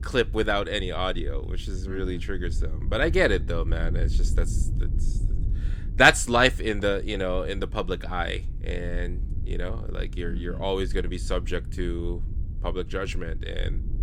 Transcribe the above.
clip without any audio, which is really mm-hmm. triggers them. But I get it, though, man. It's just that's that's. that's that's life in the, you know, in the public eye and, you know, like you're mm-hmm. you're always going to be subject to public judgment and